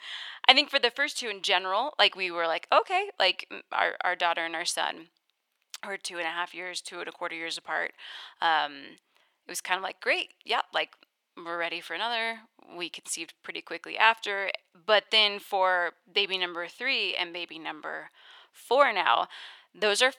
I think for the first two in general, like, we were like, okay, like our, our daughter and our son. Or two and a half years, two and a quarter years apart. Um, it was kind of like great, yeah. Like we're ready for another. We conceived pretty quickly after. But then for baby number three and baby number four, now those are